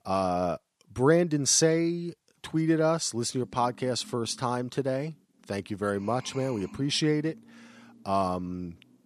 Uh, Brandon Say tweeted us, listen to your podcast first time today. Thank you very much, man. We appreciate it. Um,